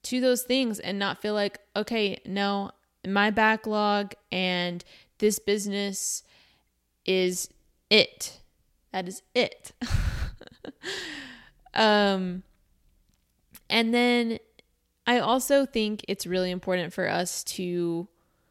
to those things and not feel like okay, no, my backlog and this business is it. That is it. um and then i also think it's really important for us to